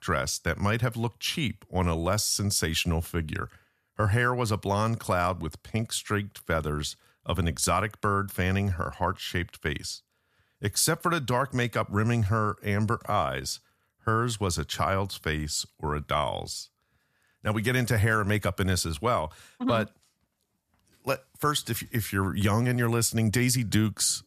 dress that might have looked cheap on a less sensational figure. Her hair was a blonde cloud with pink streaked feathers of an exotic bird fanning her heart shaped face. Except for the dark makeup rimming her amber eyes, hers was a child's face or a doll's. Now we get into hair and makeup in this as well, Mm -hmm. but let first if, if you're young and you're listening, Daisy Duke's